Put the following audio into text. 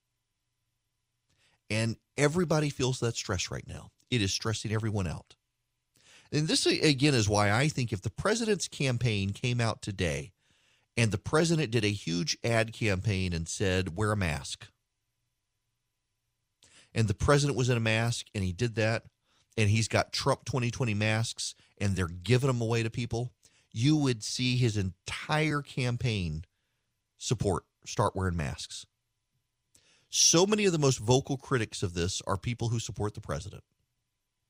And everybody feels that stress right now. It is stressing everyone out. And this again is why I think if the president's campaign came out today, and the president did a huge ad campaign and said wear a mask. And the president was in a mask and he did that, and he's got Trump 2020 masks and they're giving them away to people, you would see his entire campaign support start wearing masks. So many of the most vocal critics of this are people who support the president.